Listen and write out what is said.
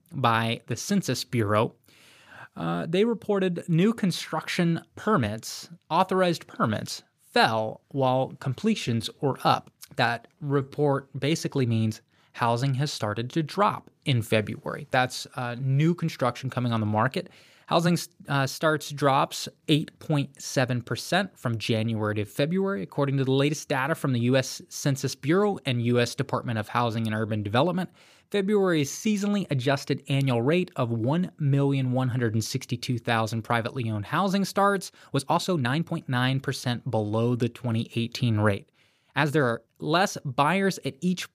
by the Census Bureau. Uh, they reported new construction permits, authorized permits, fell while completions were up. That report basically means housing has started to drop. In February. That's uh, new construction coming on the market. Housing uh, starts drops 8.7% from January to February, according to the latest data from the U.S. Census Bureau and U.S. Department of Housing and Urban Development. February's seasonally adjusted annual rate of 1,162,000 privately owned housing starts was also 9.9% below the 2018 rate. As there are Less buyers at each